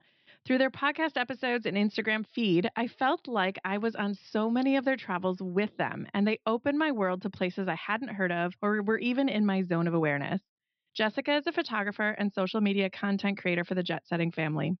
Through their podcast episodes and Instagram feed, I felt like I was on so many of their travels with them, and they opened my world to places I hadn't heard of or were even in my zone of awareness. Jessica is a photographer and social media content creator for the Jet Setting family.